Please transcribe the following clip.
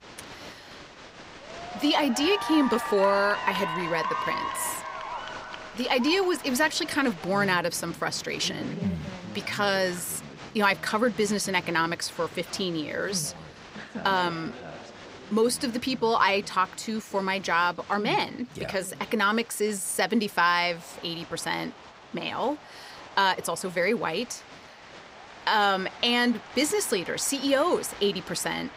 The idea came before I had reread The Prince. The idea was, it was actually kind of born out of some frustration mm. because, you know, I've covered business and economics for 15 years. Um, most of the people I talk to for my job are men yeah. because economics is 75, 80% male, uh, it's also very white. Um, and business leaders, CEOs,